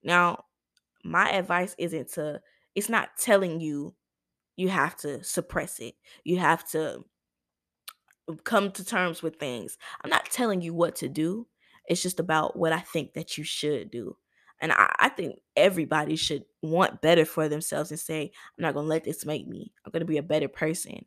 Now, my advice isn't to, it's not telling you you have to suppress it, you have to come to terms with things. I'm not telling you what to do it's just about what i think that you should do and I, I think everybody should want better for themselves and say i'm not gonna let this make me i'm gonna be a better person